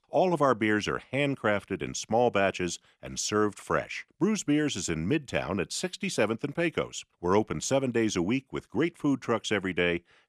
all of our beers are handcrafted in small batches and served fresh bruise beers is in midtown at 67th and pecos we're open seven days a week with great food trucks every day